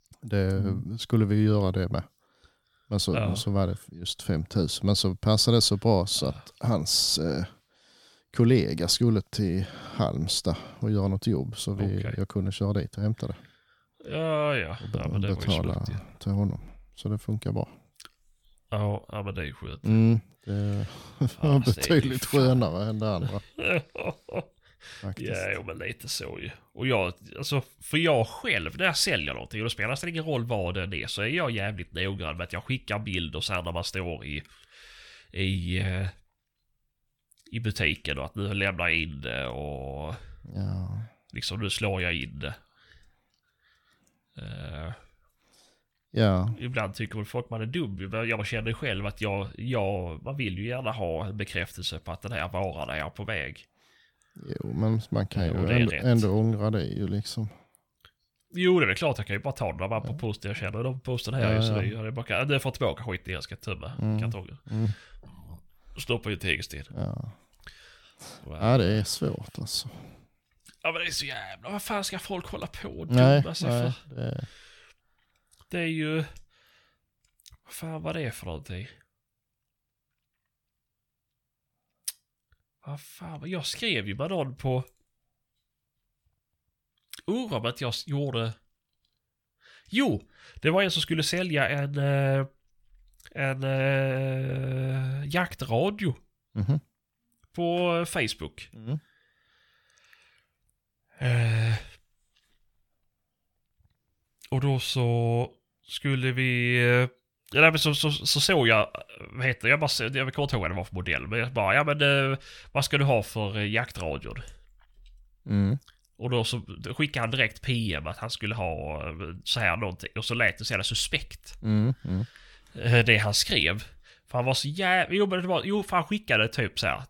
Det skulle vi göra det med. Men så, ja. så var det just 5 000. men så passade det så bra så att ja. hans eh, kollega skulle till Halmstad och göra något jobb så vi, okay. jag kunde köra dit och hämta det. ja, ja. Och, be- ja men det och betala slut, ja. till honom. Så det funkar bra. Ja, ja men det är Mm, skönt. Det var Fast betydligt det skönare fan. än det andra. Ja, yeah, men lite så och jag, alltså, för jag själv, när jag säljer någonting, och spelar det, spelas, det ingen roll vad det är, så är jag jävligt noggrann med att jag skickar bilder såhär när man står i, i, i, butiken och att nu lämnar in det och, yeah. liksom, nu slår jag in det. Uh, yeah. Ja. Ibland tycker folk folk man är dum, men jag känner själv att jag, jag, man vill ju gärna ha en bekräftelse på att den här varan är på väg. Jo men man kan ja, ju ändå ångra det ju liksom. Jo det är väl klart jag kan ju bara ta det där på posten jag känner. Jag får tillbaka skit i jag ska tömma kartonger. Mm. Och stoppa ju till egen ja. ja det är svårt alltså. Ja men det är så jävla, vad fan ska folk hålla på och sig alltså, för? Det är... det är ju, vad fan var det är för någonting? Alltså, jag skrev ju bara nån på... Undra om att jag gjorde... Jo, det var en som skulle sälja en... En... en, en, en jaktradio. Mm-hmm. På Facebook. Mm-hmm. Eh, och då så skulle vi... Så, så så såg jag, vet jag inte ser, jag, jag inte ihåg vad det var för modell, men jag bara, ja, men, vad ska du ha för jaktradio? Mm. Och då, så, då skickade han direkt PM att han skulle ha så här någonting, och så lät det så jävla suspekt. Mm. Mm. Det han skrev. För han, var så, ja, jo, för han skickade typ